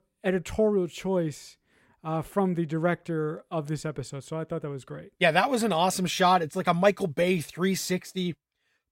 editorial choice. Uh, from the director of this episode. So I thought that was great. Yeah, that was an awesome shot. It's like a Michael Bay 360,